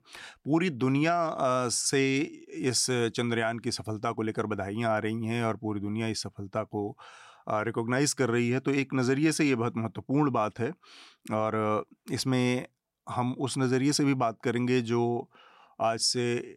पूरी दुनिया से इस चंद्रयान की सफलता को लेकर बधाइयाँ आ रही हैं और पूरी दुनिया इस सफलता को रिकॉग्नाइज़ कर रही है तो एक नज़रिए से ये बहुत महत्वपूर्ण बात है और इसमें हम उस नज़रिए से भी बात करेंगे जो आज से